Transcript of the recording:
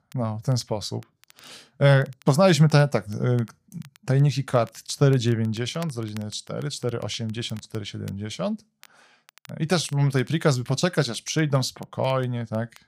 No, w ten sposób. Poznaliśmy te, tak, tajniki CAT 490 z rodziny 4, 480, 470. I też mamy tutaj prikaz, by poczekać, aż przyjdą spokojnie, tak?